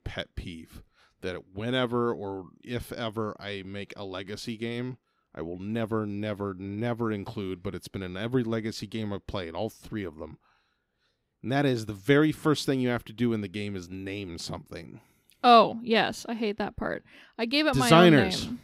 pet peeve that whenever or if ever I make a legacy game, I will never never never include, but it's been in every legacy game I've played, all three of them. And that is the very first thing you have to do in the game is name something. Oh yes, I hate that part. I gave it Designers. my own